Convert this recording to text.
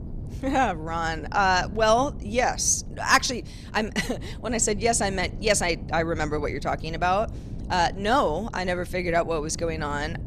yeah, ron uh well yes actually i'm when i said yes i meant yes i i remember what you're talking about uh no i never figured out what was going on